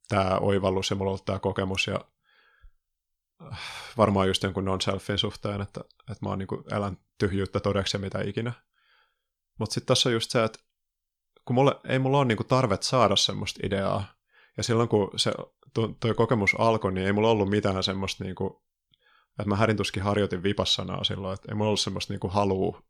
tää oivallus ja mulla on ollut tämä kokemus ja varmaan just jonkun non-selfin suhteen, että, että mä oon niinku, elän tyhjyyttä todeksi ja mitä ikinä. Mutta sitten tässä on just se, että kun mulle, ei mulla ole niin tarvet saada semmoista ideaa, ja silloin kun se Tuo kokemus alkoi, niin ei mulla ollut mitään semmoista, niin kuin, että mä härin harjoitin vipassanaa silloin, että ei mulla ollut semmoista niin haluu